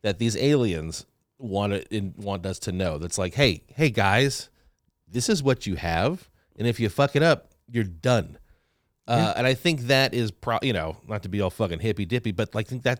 that these aliens want to and want us to know that's like hey hey guys this is what you have and if you fuck it up you're done uh, yeah. and I think that is pro you know not to be all fucking hippy dippy but like, I think